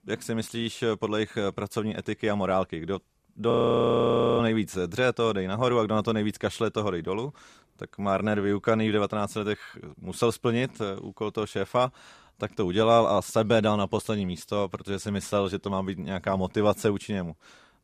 jak si myslíš podle jejich pracovní etiky a morálky. Kdo do nejvíc dře, to dej nahoru, a kdo na to nejvíc kašle, toho dej dolů. Tak Marner vyukaný v 19 letech musel splnit úkol toho šéfa, tak to udělal a sebe dal na poslední místo, protože si myslel, že to má být nějaká motivace učiněmu.